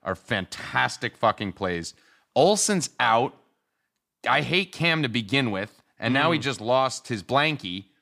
are fantastic fucking plays. Olson's out. I hate Cam to begin with, and mm. now he just lost his blankie.